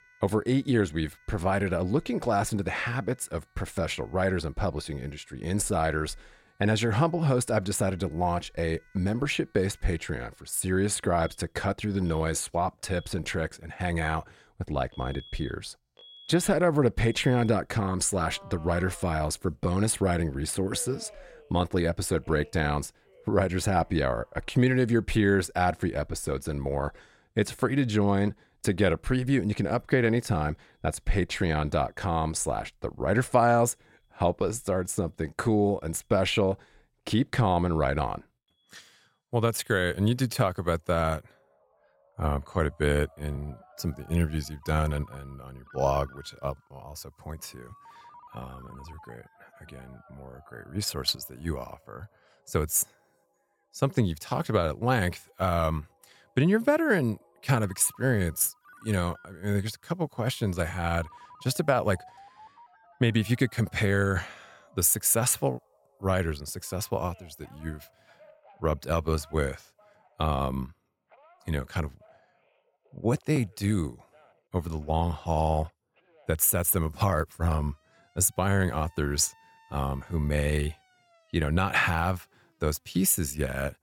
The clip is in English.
Over eight years, we've provided a looking glass into the habits of professional writers and publishing industry insiders, and as your humble host, I've decided to launch a membership-based Patreon for serious scribes to cut through the noise, swap tips and tricks, and hang out with like-minded peers. Just head over to patreon.com slash thewriterfiles for bonus writing resources monthly episode breakdowns for writers happy hour a community of your peers ad-free episodes and more it's free to join to get a preview and you can upgrade anytime that's patreon.com slash the writer files help us start something cool and special keep calm and write on well that's great and you do talk about that uh, quite a bit in some of the interviews you've done and, and on your blog which i'll also point to um, and those are great again more great resources that you offer so it's something you've talked about at length um, but in your veteran kind of experience you know I mean, there's a couple of questions i had just about like maybe if you could compare the successful writers and successful authors that you've rubbed elbows with um, you know kind of what they do over the long haul that sets them apart from aspiring authors um, who may you know not have those pieces yet